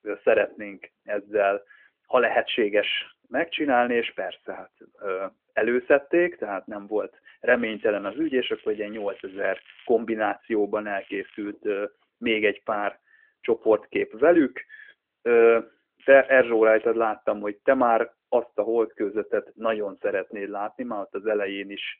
szeretnénk ezzel, ha lehetséges megcsinálni, és persze hát ö, előszették, tehát nem volt reménytelen az ügy, és akkor egy 8000 kombinációban elkészült ö, még egy pár csoportkép velük. Ö, de Erzsó láttam, hogy te már azt a holdkőzetet nagyon szeretnéd látni, már ott az elején is